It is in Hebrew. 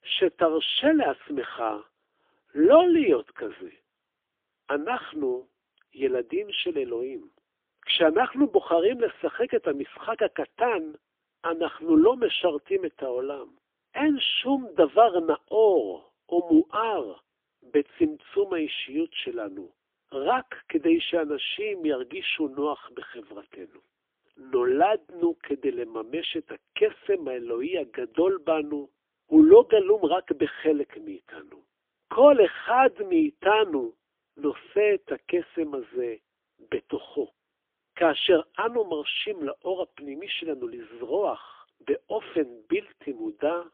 שתרשה לעצמך לא להיות כזה? אנחנו ילדים של אלוהים. כשאנחנו בוחרים לשחק את המשחק הקטן, אנחנו לא משרתים את העולם. אין שום דבר נאור או מואר בצמצום האישיות שלנו, רק כדי שאנשים ירגישו נוח בחברתנו. נולדנו כדי לממש את הקסם האלוהי הגדול בנו, הוא לא גלום רק בחלק מאיתנו. כל אחד מאיתנו נושא את הקסם הזה בתוכו. כאשר אנו מרשים לאור הפנימי שלנו לזרוח באופן בלתי מודע,